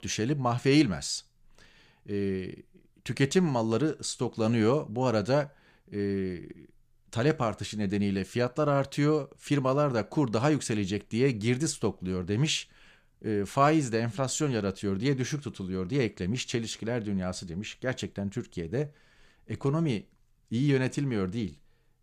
düşelim. eğilmez. E, tüketim malları stoklanıyor. Bu arada e, talep artışı nedeniyle fiyatlar artıyor. Firmalar da kur daha yükselecek diye girdi stokluyor demiş. Faiz de enflasyon yaratıyor diye düşük tutuluyor diye eklemiş. Çelişkiler dünyası demiş. Gerçekten Türkiye'de ekonomi iyi yönetilmiyor değil.